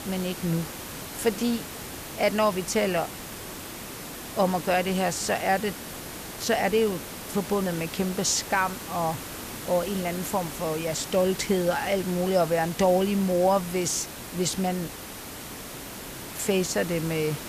men ikke nu fordi at når vi taler om at gøre det her så er det så er det jo forbundet med kæmpe skam og og en eller anden form for, ja, stolthed og alt muligt, og være en dårlig mor, hvis hvis man facer det med...